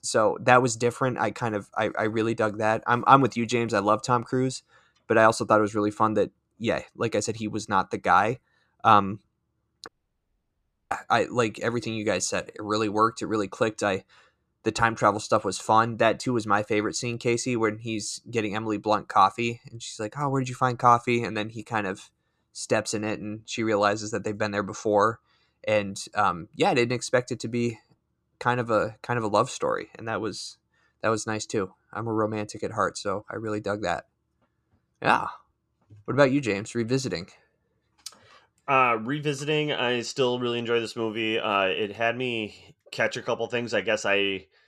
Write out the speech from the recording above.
so that was different. I kind of, I, I really dug that I'm, I'm with you, James. I love Tom Cruise, but I also thought it was really fun that, yeah, like I said, he was not the guy. Um, yeah, I like everything you guys said. It really worked. It really clicked. I, the time travel stuff was fun. That too was my favorite scene, Casey, when he's getting Emily Blunt coffee, and she's like, "Oh, where did you find coffee?" And then he kind of steps in it, and she realizes that they've been there before. And um, yeah, I didn't expect it to be kind of a kind of a love story, and that was that was nice too. I'm a romantic at heart, so I really dug that. Yeah. What about you, James? Revisiting? Uh, revisiting. I still really enjoy this movie. Uh, it had me catch a couple things i guess i